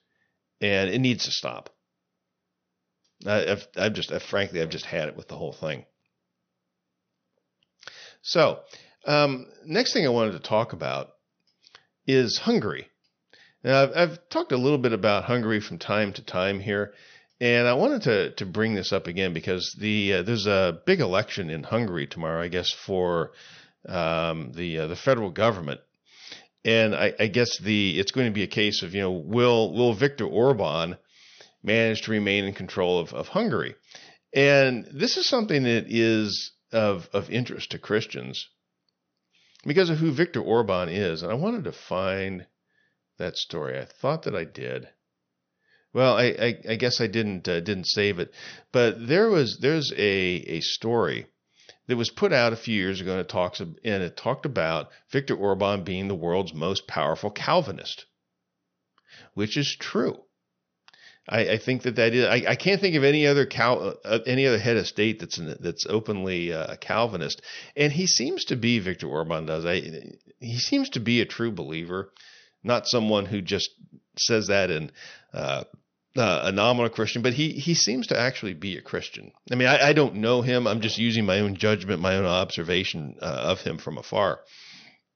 and it needs to stop. I've, I've just I've, frankly I've just had it with the whole thing. So um, next thing I wanted to talk about is Hungary now I've, I've talked a little bit about Hungary from time to time here and I wanted to to bring this up again because the uh, there's a big election in Hungary tomorrow I guess for um, the uh, the federal government and I, I guess the it's going to be a case of you know will will Victor Orban managed to remain in control of, of hungary and this is something that is of, of interest to christians because of who viktor orban is and i wanted to find that story i thought that i did well i, I, I guess i didn't uh, didn't save it but there was there's a, a story that was put out a few years ago and it, talks about, and it talked about viktor orban being the world's most powerful calvinist which is true I, I think that that is, I, I can't think of any other Cal, uh, any other head of state that's an, that's openly a uh, Calvinist, and he seems to be Victor Orban does I, he seems to be a true believer, not someone who just says that and uh, uh, a nominal Christian, but he he seems to actually be a Christian. I mean, I, I don't know him. I'm just using my own judgment, my own observation uh, of him from afar.